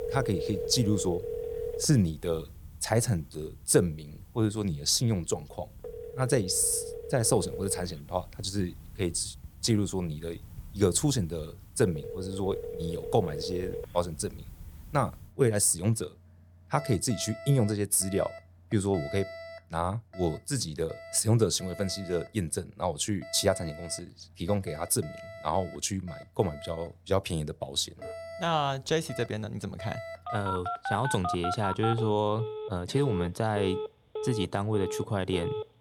它可以可以记录说，是你的财产的证明，或者说你的信用状况。那在在受险或者产险的话，它就是可以记录说你的一个出险的证明，或者说你有购买这些保险证明。那未来使用者，他可以自己去应用这些资料。比如说，我可以拿我自己的使用者行为分析的验证，然后我去其他产险公司提供给他证明，然后我去买购买比较比较便宜的保险。那 Jesse 这边呢？你怎么看？呃，想要总结一下，就是说，呃，其实我们在自己单位的区块链